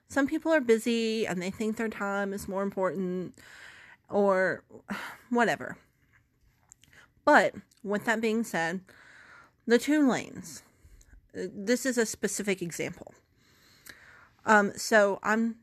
some people are busy and they think their time is more important or whatever, but with that being said, the two lanes. This is a specific example. Um, so I'm